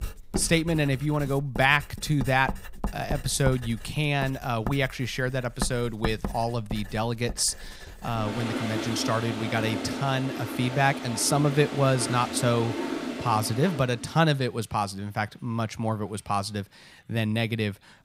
statement. And if you want to go back to that episode, you can. Uh, we actually shared that episode with all of the delegates uh, when the convention started. We got a ton of feedback, and some of it was not so positive, but a ton of it was positive. In fact, much more of it was positive than negative